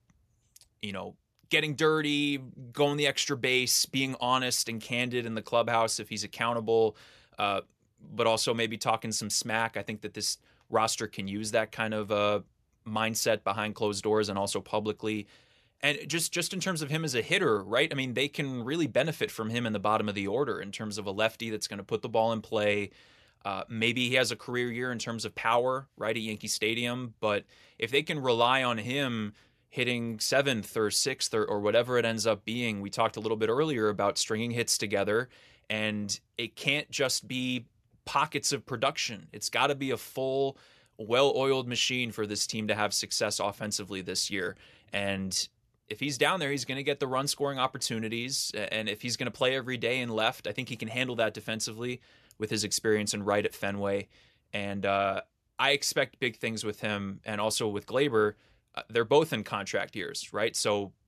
you know, getting dirty, going the extra base, being honest and candid in the clubhouse if he's accountable, uh, but also maybe talking some smack. I think that this roster can use that kind of a uh, mindset behind closed doors and also publicly. And just just in terms of him as a hitter, right? I mean, they can really benefit from him in the bottom of the order in terms of a lefty that's going to put the ball in play. Uh, maybe he has a career year in terms of power, right, at Yankee Stadium. But if they can rely on him hitting seventh or sixth or, or whatever it ends up being, we talked a little bit earlier about stringing hits together, and it can't just be pockets of production. It's got to be a full, well-oiled machine for this team to have success offensively this year, and if he's down there, he's going to get the run scoring opportunities. And if he's going to play every day and left, I think he can handle that defensively with his experience and right at Fenway. And, uh, I expect big things with him and also with Glaber. Uh, they're both in contract years, right? So